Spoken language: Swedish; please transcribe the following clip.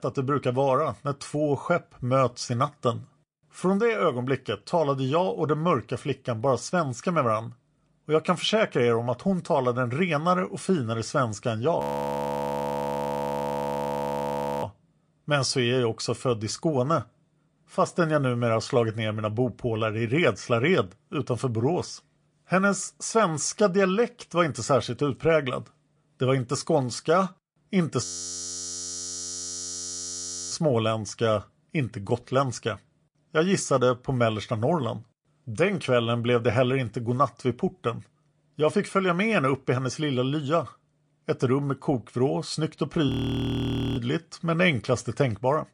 att det brukar vara när två skepp möts i natten. Från det ögonblicket talade jag och den mörka flickan bara svenska med varann. Och jag kan försäkra er om att hon talade en renare och finare svenska än jag. Men så är jag också född i Skåne fastän jag nu har slagit ner mina bopålar i Redslared utanför Borås. Hennes svenska dialekt var inte särskilt utpräglad. Det var inte skånska, inte småländska, inte gotländska. Jag gissade på mellersta Norrland. Den kvällen blev det heller inte godnatt vid porten. Jag fick följa med henne upp i hennes lilla lya. Ett rum med kokvrå, snyggt och prydligt, men det enklaste tänkbara.